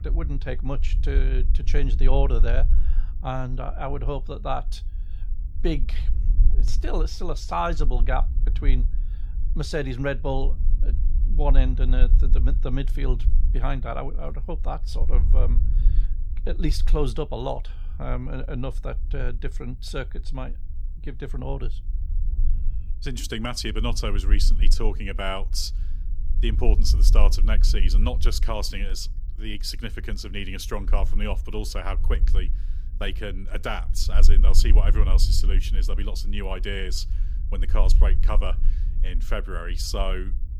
It wouldn't take much to, to change the order there, and I would hope that that big, it's still, it's still a sizable gap between Mercedes and Red Bull at one end and the the, the midfield behind that. I would, I would hope that sort of um at least closed up a lot. Um, enough that uh, different circuits might give different orders. It's interesting. Mattia Bonotto was recently talking about the importance of the start of next season, not just casting it as the significance of needing a strong car from the off, but also how quickly they can adapt, as in they'll see what everyone else's solution is. There'll be lots of new ideas when the cars break cover in February. So